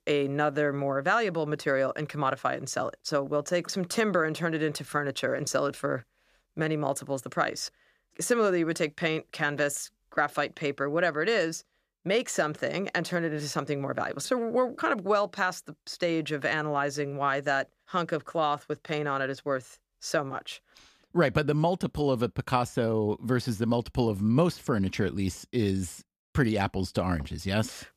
another more valuable material and commodify it and sell it. So, we'll take some timber and turn it into furniture and sell it for many multiples the price. Similarly, you would take paint, canvas, graphite, paper, whatever it is, make something and turn it into something more valuable. So, we're kind of well past the stage of analyzing why that hunk of cloth with paint on it is worth so much right but the multiple of a picasso versus the multiple of most furniture at least is pretty apples to oranges yes